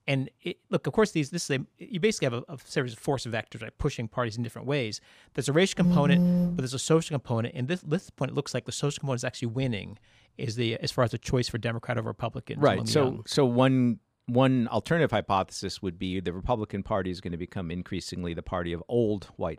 And it, look, of course, these this they, you basically have a, a series of force vectors like pushing parties in different ways. There's a racial component, but there's a social component. And this this point it looks like the social component is actually winning. Is the as far as the choice for Democrat over Republican? Right. So young. so one. When- one alternative hypothesis would be the Republican Party is going to become increasingly the party of old